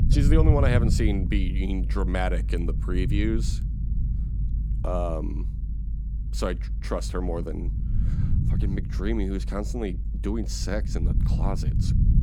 She's the only one I haven't seen being dramatic in the previews. Um, so I tr- trust her more than. Fucking McDreamy who's constantly doing sex in the closets,